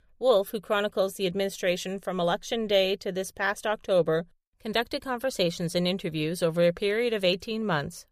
Wolf, who chronicles the administration from Election Day to this past October, Conducted conversations and interviews over a period of 18 months